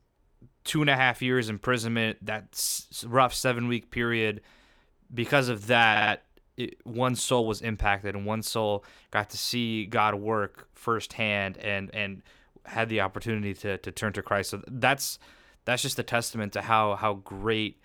two and a half years imprisonment, that s- rough seven week period, because of that, it, one soul was impacted, and one soul got to see God work firsthand, and and had the opportunity to to turn to Christ. So that's that's just a testament to how how great,